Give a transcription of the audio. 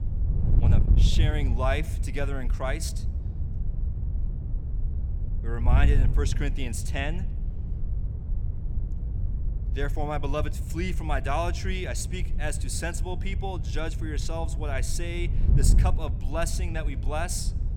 One of sharing life together in Christ. We're reminded in 1 Corinthians 10. Therefore, my beloved, flee from idolatry. I speak as to sensible people. Judge for yourselves what I say. This cup of blessing that we bless,